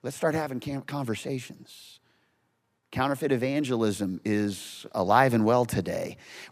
let's start having cam- conversations counterfeit evangelism is alive and well today